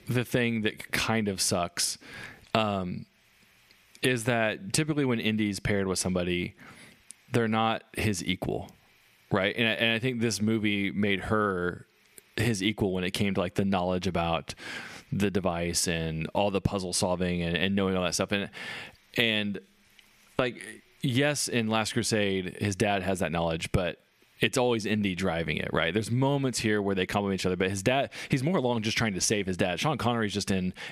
the thing that kind of sucks um is that typically when Indies paired with somebody. They're not his equal, right? And I, and I think this movie made her his equal when it came to like the knowledge about the device and all the puzzle solving and and knowing all that stuff. And and like, yes, in Last Crusade, his dad has that knowledge, but. It's always Indy driving it, right? There's moments here where they compliment each other, but his dad, he's more along just trying to save his dad. Sean Connery's just in,